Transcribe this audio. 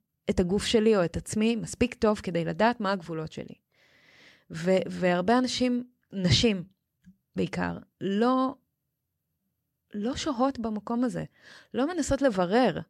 את הגוף שלי או את עצמי מספיק טוב כדי לדעת מה הגבולות שלי. ו- והרבה אנשים, נשים בעיקר, לא, לא שוהות במקום הזה, לא מנסות לברר